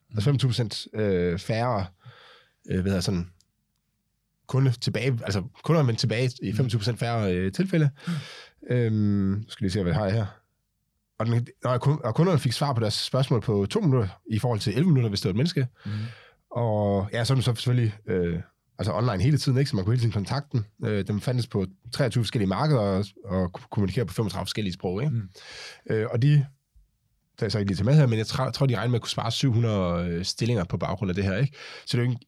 Altså 25% øh, færre, øh, ved jeg, sådan, kunde tilbage, altså kunder, men tilbage i 25% færre øh, tilfælde. Nu mm. øh, skal lige se, hvad har jeg har her. Og, den, og kunderne fik svar på deres spørgsmål på to minutter i forhold til 11 minutter, hvis det var et menneske. Mm. Og ja, så er så selvfølgelig øh, altså online hele tiden, ikke så man kunne hele tiden kontakte dem. Øh, dem fandtes på 23 forskellige markeder og, og kommunikerede på 35 forskellige sprog. Ikke? Mm. Øh, og de, der er så ikke lige til med, her, men jeg tror, de regnede med at kunne svare 700 stillinger på baggrund af det her. ikke Så det er jo en